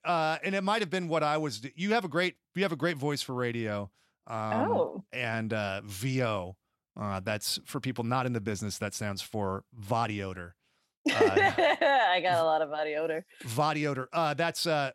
uh, and it might have been what I was you have a great you have a great voice for radio um oh. and uh, vo uh, that's for people not in the business that sounds for body odor uh, i got a lot of body odor Vody odor uh, that's uh